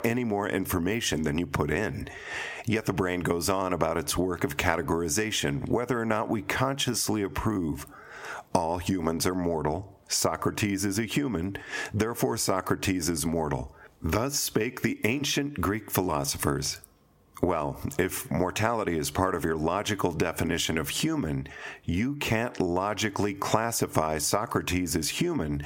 any more information than you put in. Yet the brain goes on about its work of categorization, whether or not we consciously approve. All humans are mortal. Socrates is a human. Therefore, Socrates is mortal. Thus spake the ancient Greek philosophers. Well, if mortality is part of your logical definition of human, you can't logically classify Socrates as human